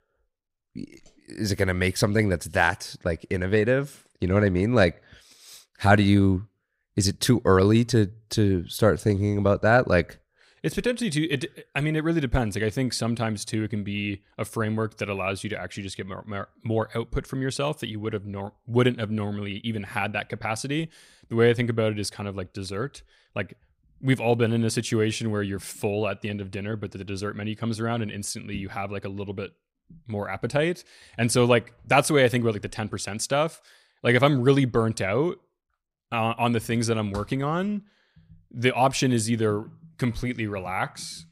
is it gonna make something that's that like innovative you know what i mean like how do you is it too early to to start thinking about that like it's potentially too it i mean it really depends like i think sometimes too it can be a framework that allows you to actually just get more, more output from yourself that you would have nor- wouldn't have normally even had that capacity the way i think about it is kind of like dessert like we've all been in a situation where you're full at the end of dinner but the dessert menu comes around and instantly you have like a little bit more appetite and so like that's the way i think about like the 10% stuff like if i'm really burnt out uh, on the things that i'm working on the option is either completely relax